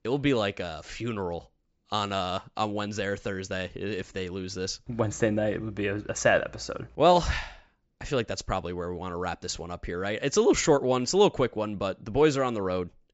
It will be like a funeral on a uh, on Wednesday or Thursday if they lose this. Wednesday night, it would be a, a sad episode. Well. I feel like that's probably where we want to wrap this one up here, right? It's a little short one. It's a little quick one, but the boys are on the road.